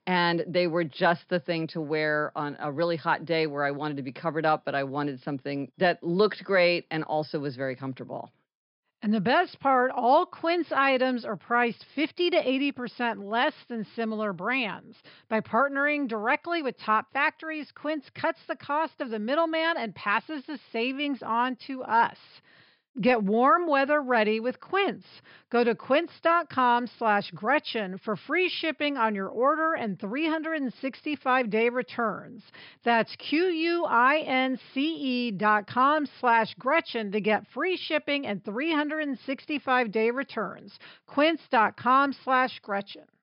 and they were just the thing to wear on a really hot day where I wanted to be covered up, but I wanted something that looked great and also was very comfortable. And the best part, all Quince items are priced 50 to 80% less than similar brands. By partnering directly with top factories, Quince cuts the cost of the middleman and passes the savings on to us get warm weather ready with quince go to quince.com slash gretchen for free shipping on your order and 365 day returns that's q-u-i-n-c-e dot com slash gretchen to get free shipping and 365 day returns quince dot com slash gretchen.